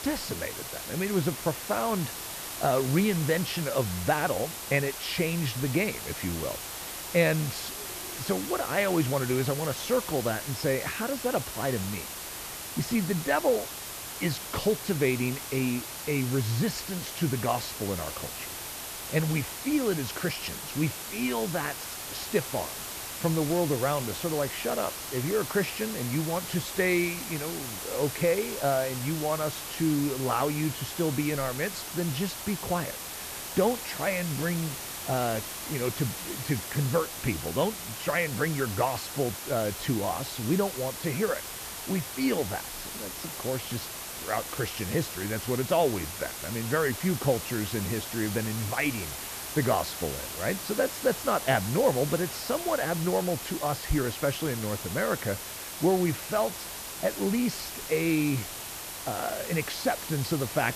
decimated them i mean it was a profound uh, reinvention of battle and it changed the game if you will and so, what I always want to do is, I want to circle that and say, how does that apply to me? You see, the devil is cultivating a, a resistance to the gospel in our culture and we feel it as christians we feel that stiff arm from the world around us sort of like shut up if you're a christian and you want to stay you know okay uh, and you want us to allow you to still be in our midst then just be quiet don't try and bring uh, you know to to convert people don't try and bring your gospel uh, to us we don't want to hear it we feel that and that's of course just throughout Christian history that's what it's always been. I mean very few cultures in history have been inviting the gospel in, right? So that's that's not abnormal, but it's somewhat abnormal to us here especially in North America where we felt at least a uh, an acceptance of the